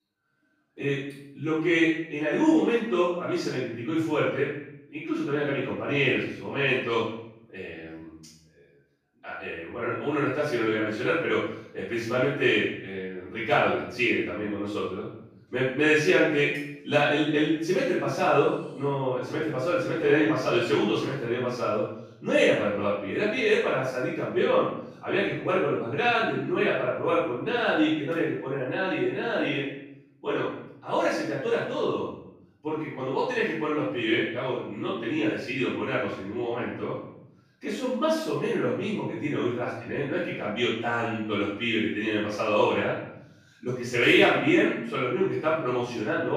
Eh, lo que en algún momento a mí se me criticó y fuerte, incluso también acá mis compañeros en su momento, eh, Ah, eh, bueno, uno no está, si no lo voy a mencionar, pero eh, principalmente eh, Ricardo que sigue también con nosotros me, me decían que la, el, el semestre pasado, no, el semestre pasado, el semestre del año pasado, el segundo semestre del año pasado no era para probar pibe, era pibe para salir campeón. Había que jugar con los más grandes, no era para probar con nadie, que no había que poner a nadie de nadie. Bueno, ahora se te atora todo porque cuando vos tenés que poner los pibes, hago no tenía decidido ponerlos en ningún momento. Que son más o menos los mismos que tiene hoy Racing, ¿eh? no es que cambió tanto los pibes que tenían en el pasado ahora. Los que se veían bien son los mismos que están promocionando